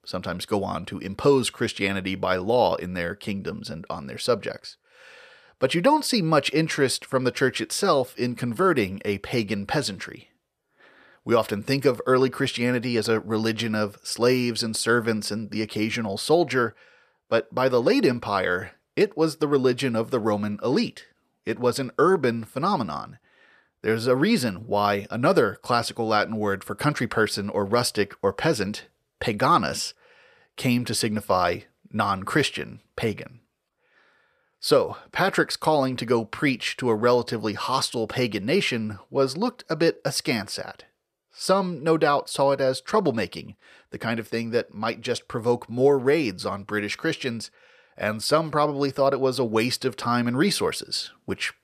sometimes go on to impose Christianity by law in their kingdoms and on their subjects. But you don't see much interest from the church itself in converting a pagan peasantry. We often think of early Christianity as a religion of slaves and servants and the occasional soldier, but by the late empire, it was the religion of the Roman elite. It was an urban phenomenon. There's a reason why another classical Latin word for country person or rustic or peasant. Paganus came to signify non Christian pagan. So, Patrick's calling to go preach to a relatively hostile pagan nation was looked a bit askance at. Some, no doubt, saw it as troublemaking, the kind of thing that might just provoke more raids on British Christians, and some probably thought it was a waste of time and resources, which